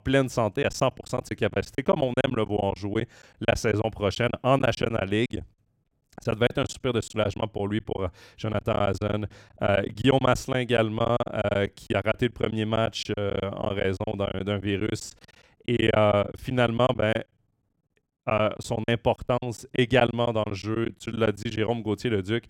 pleine santé à 100% de ses capacités. Comme on aime le voir jouer la saison prochaine en National League, ça devait être un super de soulagement pour lui, pour Jonathan Hazen, euh, Guillaume Maslin également euh, qui a raté le premier match euh, en raison d'un, d'un virus et euh, finalement ben euh, son importance également dans le jeu. Tu l'as dit, Jérôme Gauthier, Le Duc.